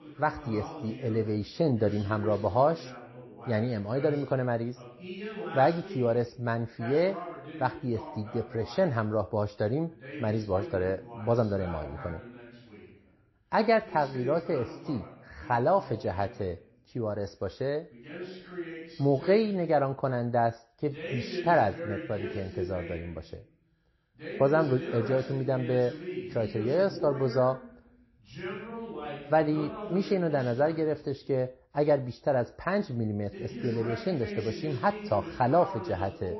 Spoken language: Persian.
وقتی استی الیویشن داریم همراه باهاش یعنی ام آی داره میکنه مریض و اگه کیو منفیه وقتی استی دپرشن همراه باش داریم مریض باش داره بازم داره امای میکنه اگر تغییرات استی خلاف جهت کیوارس باشه موقعی نگران کننده است که بیشتر از مقداری که انتظار داریم باشه بازم ارجایتون میدم به کرایتریای اسکار بوزا ولی میشه اینو در نظر گرفتش که اگر بیشتر از 5 میلیمتر mm استی الیویشن داشته باشیم حتی خلاف جهت